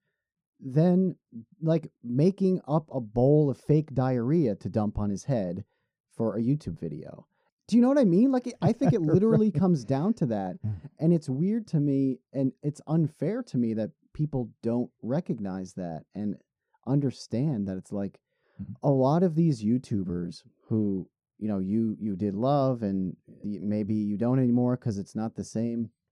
than like making up a bowl of fake diarrhea to dump on his head for a YouTube video. Do you know what I mean? Like it, I think it literally right. comes down to that and it's weird to me and it's unfair to me that people don't recognize that and understand that it's like mm-hmm. a lot of these YouTubers who, you know, you you did love and maybe you don't anymore cuz it's not the same.